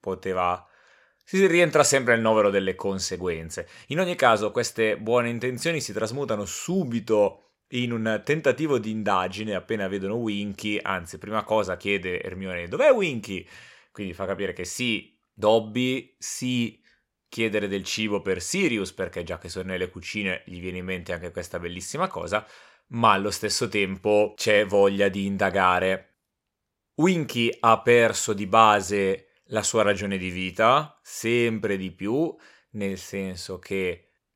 poteva... Si rientra sempre nel novero delle conseguenze. In ogni caso, queste buone intenzioni si trasmutano subito in un tentativo di indagine appena vedono Winky, anzi, prima cosa chiede Hermione, dov'è Winky? Quindi fa capire che sì, Dobby, sì chiedere del cibo per Sirius, perché già che sono nelle cucine, gli viene in mente anche questa bellissima cosa. Ma allo stesso tempo c'è voglia di indagare. Winky ha perso di base. La sua ragione di vita, sempre di più, nel senso che